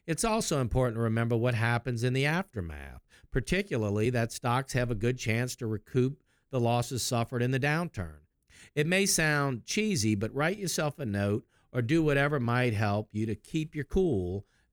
it's also important to remember what happens in the aftermath, particularly that stocks have a good chance to recoup the losses suffered in the downturn. It may sound cheesy, but write yourself a note or do whatever might help you to keep your cool